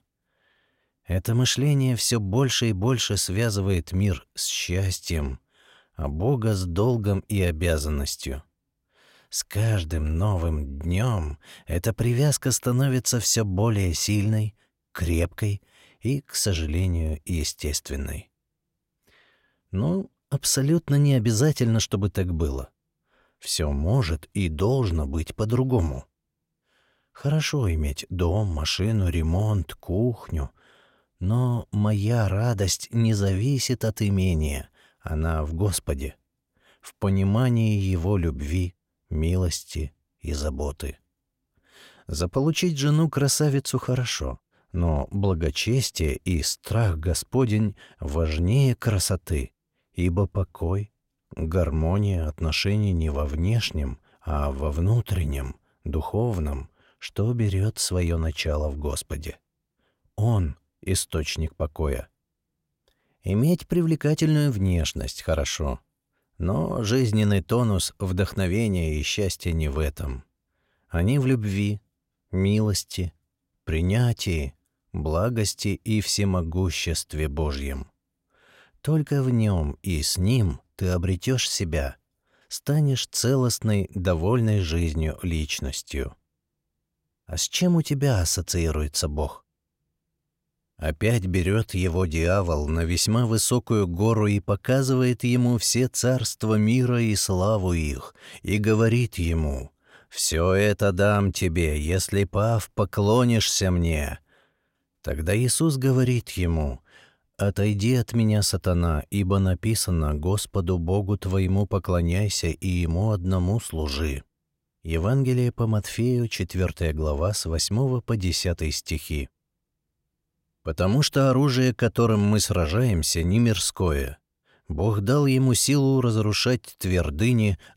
Это мышление все больше и больше связывает мир с счастьем, а Бога с долгом и обязанностью. С каждым новым днем эта привязка становится все более сильной, крепкой и, к сожалению, естественной. Ну, абсолютно не обязательно, чтобы так было. Все может и должно быть по-другому. Хорошо иметь дом, машину, ремонт, кухню, но моя радость не зависит от имения. Она в Господе. В понимании Его любви милости и заботы. Заполучить жену красавицу хорошо, но благочестие и страх Господень важнее красоты, ибо покой, гармония отношений не во внешнем, а во внутреннем, духовном, что берет свое начало в Господе. Он — источник покоя. Иметь привлекательную внешность хорошо — но жизненный тонус, вдохновение и счастье не в этом. Они в любви, милости, принятии, благости и всемогуществе Божьем. Только в Нем и с Ним ты обретешь себя, станешь целостной, довольной жизнью личностью. А с чем у тебя ассоциируется Бог? Опять берет его дьявол на весьма высокую гору и показывает ему все царства мира и славу их, и говорит ему, «Все это дам тебе, если, пав, поклонишься мне». Тогда Иисус говорит ему, «Отойди от меня, сатана, ибо написано, Господу Богу твоему поклоняйся и ему одному служи». Евангелие по Матфею, 4 глава, с 8 по 10 стихи. Потому что оружие, которым мы сражаемся, не мирское. Бог дал ему силу разрушать твердыни,